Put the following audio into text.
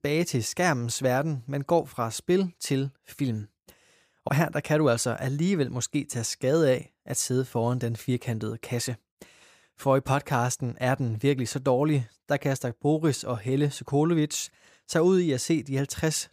til skærmens verden, men går fra spil til film. Og her der kan du altså alligevel måske tage skade af at sidde foran den firkantede kasse. For i podcasten er den virkelig så dårlig, der kaster Boris og Helle Sokolovic så ud i at se de 50